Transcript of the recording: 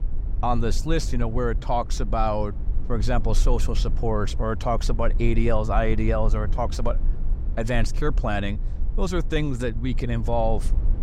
on this list, you know, where it talks about, for example, social supports or it talks about ADLs, IADLs, or it talks about advanced care planning, those are things that we can involve